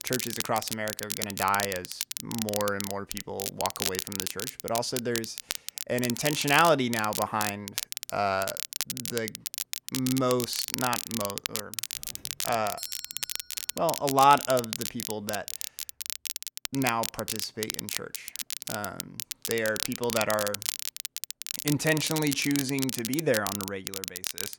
churches across america are going to die as more and more people walk away from the church but also there's an intentionality now behind uh, the most not most or uh well, a lot of the people that now participate in church—they um, are people that are intentionally choosing to be there on a regular basis,